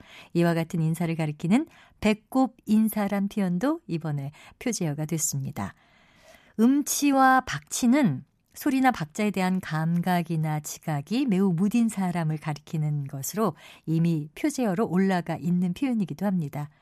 이와 같은 인사를 가리키는 배꼽 인사란 표현도 이번에 표제어가 됐습니다. 음치와 박치는 소리나 박자에 대한 감각이나 지각이 매우 무딘 사람을 가리키는 것으로 이미 표제어로 올라가 있는 표현이기도 합니다.